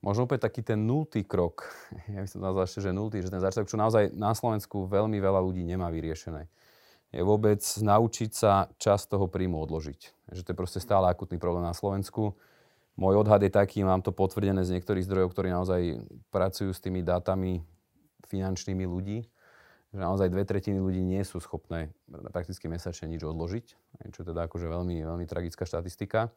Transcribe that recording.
Možno opäť taký ten nulý krok, ja by som to ešte, že nulý, že ten začiatok, čo naozaj na Slovensku veľmi veľa ľudí nemá vyriešené, je vôbec naučiť sa čas toho príjmu odložiť. Že to je proste stále akutný problém na Slovensku. Môj odhad je taký, mám to potvrdené z niektorých zdrojov, ktorí naozaj pracujú s tými dátami finančnými ľudí, že naozaj dve tretiny ľudí nie sú schopné prakticky mesačne nič odložiť, čo je teda akože veľmi, veľmi tragická štatistika.